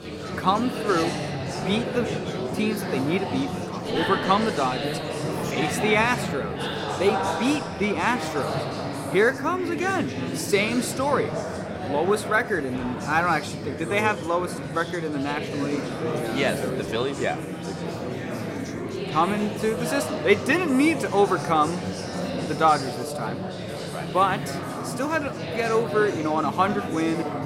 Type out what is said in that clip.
come through, beat the teams that they need to beat, overcome the Dodgers, face the Astros. They beat the Astros. Here it comes again, same story. Lowest record in the... I don't actually think... Did they have the lowest record in the National League? The uh, yes, Phillies? Yes, the Phillies, yeah. Succeed. Coming to the system. They didn't need to overcome the Dodgers this time. Right. But still had to get over, you know, on a 100 win.